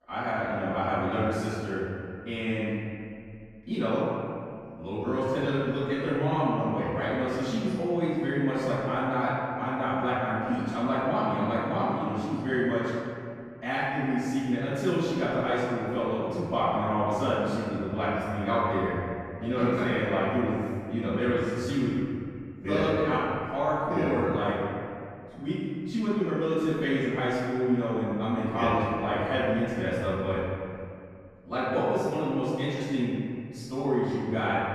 I have, you know, I have a younger sister and you know, little girls tend to look at their mom one way, right? You know, so she was always very much like I'm not I'm not black, I'm peach. I'm like mommy. I'm like mommy. You know, she was very much Actively seeking it until she got to high school and fell in love with Tupac, and then all of a sudden she was the blackest thing out there. You know what I'm saying? Like, it was, you know, there was, she was thugged yeah. out hardcore. Yeah. Like, we, she went through her militant phase in high school, you know, and I'm in college, yeah. like, heavy into that stuff. But, like, what was one of the most interesting stories you got,